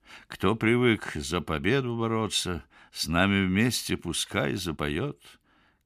Кто привык за победу бороться, с нами вместе пускай запоет.